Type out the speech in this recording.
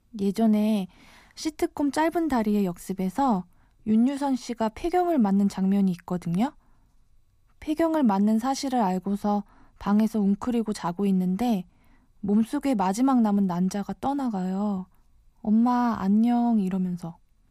예전에 시트콤 짧은 다리의 역습에서 윤유선 씨가 폐경을 맞는 장면이 있거든요. 폐경을 맞는 사실을 알고서 방에서 웅크리고 자고 있는데 몸속에 마지막 남은 난자가 떠나가요. 엄마, 안녕, 이러면서.